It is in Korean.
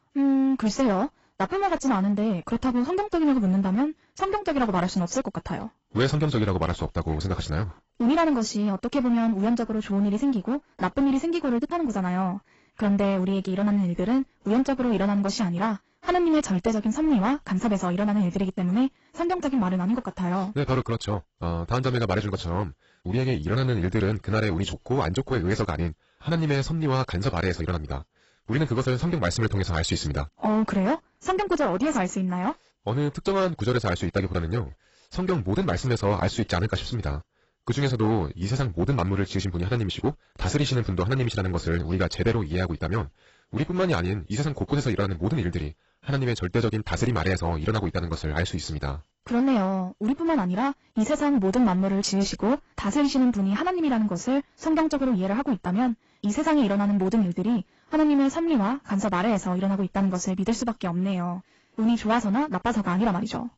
음, 글쎄요. 나쁜 말 같지는 않은데 그렇다고 성경적이냐고 묻는다면 성경적이라고 말할 수는 없을 것 같아요. 왜 성경적이라고 말할 수 없다고 생각하시나요? 운이라는 것이 어떻게 보면 우연적으로 좋은 일이 생기고 나쁜 일이 생기고를 뜻하는 거잖아요. 그런데 우리에게 일어나는 일들은 우연적으로 일어나는 것이 아니라 하나님의 절대적인 섭리와 간섭에서 일어나는 일들이기 때문에 성경적인 말은 아닌 것 같아요. 네, 바로 그렇죠. 어, 다한 자매가 말해준 것처럼. 우리에게 일어나는 일들은 그날의 운이 좋고 안 좋고에 의해서가 아닌 하나님의 섭리와 간섭 아래에서 일어납니다. 우리는 그것을 성경 말씀을 통해서 알수 있습니다. 어, 그래요? 성경 구절 어디에서 알수 있나요? 어느 특정한 구절에서 알수 있다기 보다는요, 성경 모든 말씀에서 알수 있지 않을까 싶습니다. 그 중에서도 이 세상 모든 만물을 지으신 분이 하나님이시고, 다스리시는 분도 하나님이시라는 것을 우리가 제대로 이해하고 있다면, 우리뿐만이 아닌 이 세상 곳곳에서 일어나는 모든 일들이 하나님의 절대적인 다스림 아래에서 일어나고 있다는 것을 알수 있습니다. 그렇네요. 우리뿐만 아니라 이 세상 모든 만물을 지으시고 다스리시는 분이 하나님이라는 것을 성경적으로 이해를 하고 있다면, 이 세상에 일어나는 모든 일들이 하나님의 섭리와 간섭 아래에서 일어나고 있다는 것을 믿을 수밖에 없네요. 운이 좋아서나 나빠서가 아니라 말이죠.